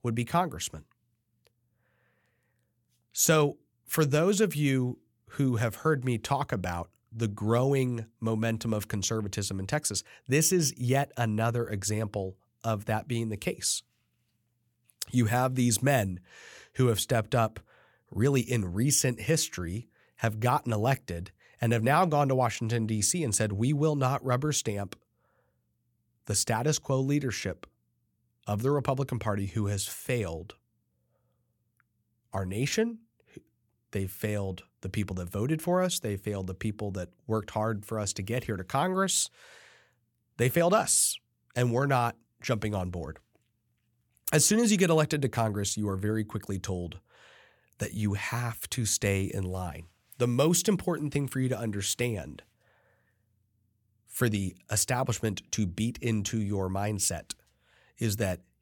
would be congressmen. So, for those of you who have heard me talk about the growing momentum of conservatism in Texas, this is yet another example of that being the case. You have these men who have stepped up really in recent history, have gotten elected, and have now gone to Washington, D.C. and said, We will not rubber stamp the status quo leadership of the Republican Party who has failed. Our nation, they failed the people that voted for us, they failed the people that worked hard for us to get here to Congress, they failed us, and we're not jumping on board. As soon as you get elected to Congress, you are very quickly told that you have to stay in line. The most important thing for you to understand for the establishment to beat into your mindset is that.